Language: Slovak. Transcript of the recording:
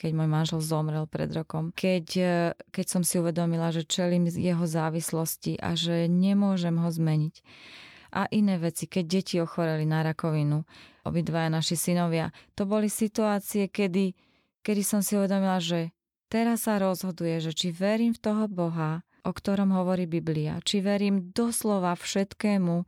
môj manžel zomrel pred rokom. Keď, keď som si uvedomila, že čelím jeho závislosti a že nemôžem ho zmeniť. A iné veci, keď deti ochoreli na rakovinu, obidvaja naši synovia, to boli situácie, kedy, kedy som si uvedomila, že teraz sa rozhoduje, že či verím v toho Boha, o ktorom hovorí Biblia, či verím doslova všetkému,